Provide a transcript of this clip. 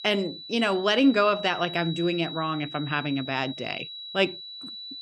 And, you know, letting go of that, like I'm doing it wrong if I'm having a bad day. Like,